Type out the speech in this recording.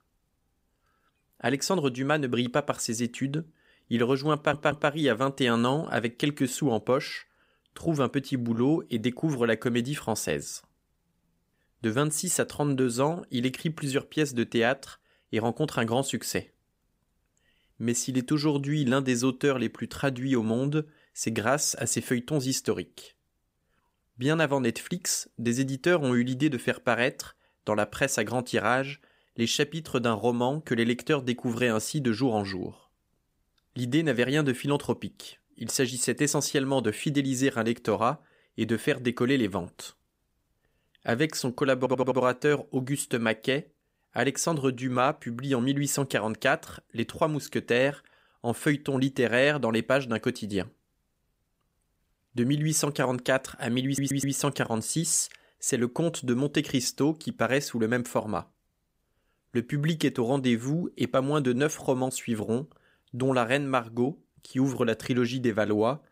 Alexandre Dumas ne brille pas par ses études, il rejoint Paris à 21 ans avec quelques sous en poche, trouve un petit boulot et découvre la comédie française. De 26 à 32 ans, il écrit plusieurs pièces de théâtre et rencontre un grand succès. Mais s'il est aujourd'hui l'un des auteurs les plus traduits au monde, c'est grâce à ses feuilletons historiques. Bien avant Netflix, des éditeurs ont eu l'idée de faire paraître, dans la presse à grand tirage, les chapitres d'un roman que les lecteurs découvraient ainsi de jour en jour. L'idée n'avait rien de philanthropique, il s'agissait essentiellement de fidéliser un lectorat et de faire décoller les ventes. Avec son collaborateur Auguste Maquet, Alexandre Dumas publie en 1844 Les Trois Mousquetaires en feuilleton littéraire dans les pages d'un quotidien. De 1844 à 1846, c'est le Comte de Monte Cristo qui paraît sous le même format. Le public est au rendez-vous et pas moins de neuf romans suivront, dont la Reine Margot, qui ouvre la trilogie des Valois